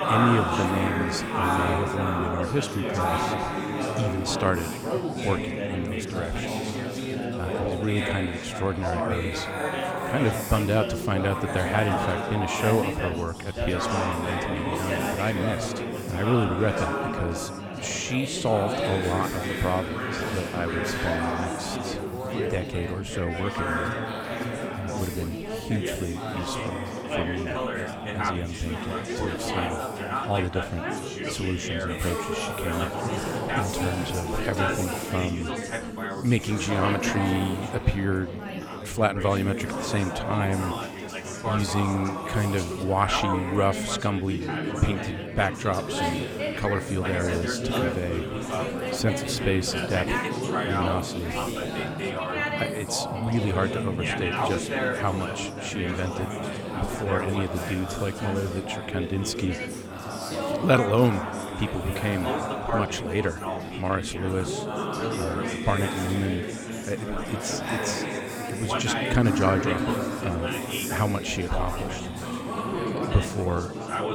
Any of the names you may have learned in art history class even started working in those directions. Uh, it was really kind of extraordinary. I was kind of bummed out to find out that there had, in fact, been a show of her work at PS1 in 1989 that I missed. And I really regret that because she solved a lot of the problems that I would spend the next decade or so working on. Uh, it would have been hugely useful for me as a young painter to have seen all the different solutions and approaches she came up with in terms of everything from making geometry appear flat and volumetric at the same time, using kind of washy, rough, scumbly painted backdrops and color field areas to convey sense of space and depth, luminosity. It's really hard to overstate just how much she invented before any of the dudes like Malevich or Kandinsky. Let alone people who came much later, Morris Lewis, uh, Barnett Newman. It's, it's, it was just kind of jaw dropping uh, how much she accomplished before